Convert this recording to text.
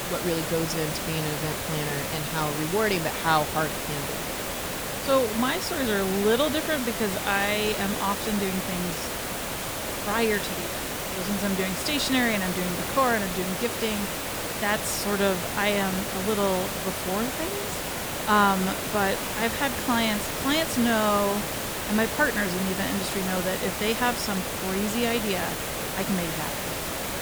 what really goes into being an event planner and how rewarding but how hard it can be so my stories are a little different because i am often doing things prior to the event so since i'm doing stationery and i'm doing decor and i'm doing gifting that's sort of i am a little before things um, but i've had clients clients know and my partners in the event industry know that if they have some crazy idea, I can make it happen.